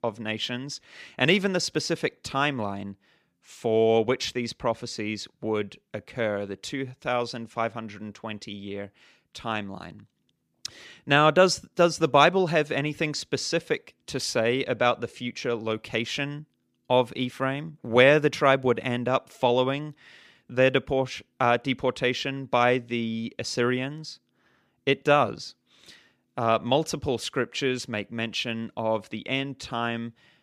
of nations, and even the specific timeline for which these prophecies would occur, the 2,520 year timeline. Now, does, does the Bible have anything specific to say about the future location of Ephraim, where the tribe would end up following their deport, uh, deportation by the Assyrians? It does. Uh, multiple scriptures make mention of the end time,